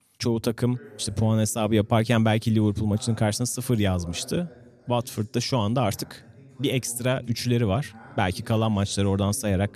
Çoğu takım işte puan hesabı yaparken belki Liverpool maçının karşısına 0 yazmıştı. Watford'da şu anda artık bir ekstra 3'leri var belki kalan maçları oradan sayarak